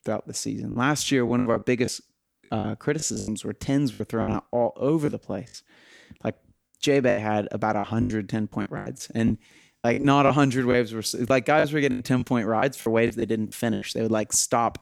throughout the season. Last year, one of our biggest uh criticisms were tens were thrown out all over the place. Like J Bay had about hundred ten point rides and like not a 100 waves were like guys were getting 10 point rides for waves they didn't finish they would like stop